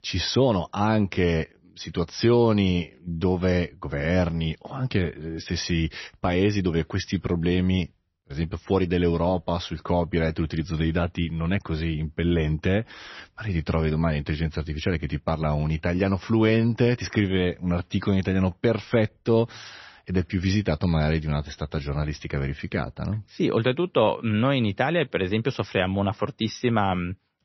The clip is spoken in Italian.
ci sono anche situazioni dove governi o anche stessi sì, paesi dove questi problemi per esempio fuori dell'Europa, sul copyright, l'utilizzo dei dati non è così impellente, ma lì ti trovi domani l'intelligenza artificiale che ti parla un italiano fluente, ti scrive un articolo in italiano perfetto ed è più visitato magari di una testata giornalistica verificata. No? Sì, oltretutto noi in Italia per esempio soffriamo una fortissima